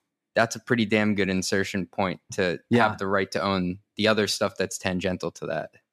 that's a pretty damn good insertion point to yeah. have the right to own the other stuff that's tangential to that.